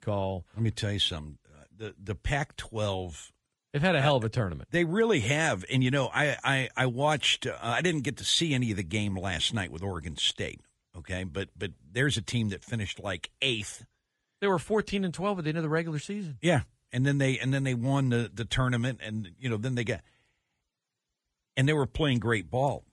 call let me tell you something the the pac 12 they've had a uh, hell of a tournament they really have and you know i, I, I watched uh, i didn't get to see any of the game last night with oregon state okay but, but there's a team that finished like eighth they were 14 and 12 at the end of the regular season yeah and then they, and then they won the, the tournament and you know then they got and they were playing great ball.